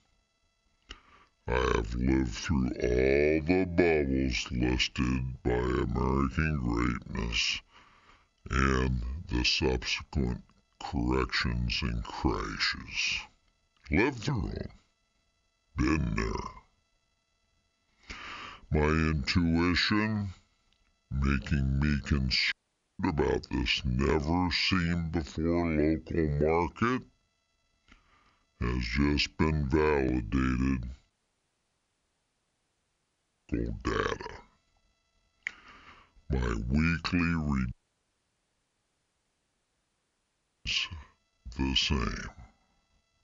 I have lived through all the bubbles listed by American Greatness and the subsequent corrections and crashes. Lived through them, been there. My intuition, making me concerned about this never seen before local market, has just been validated. historical data. My weekly redundant remains the same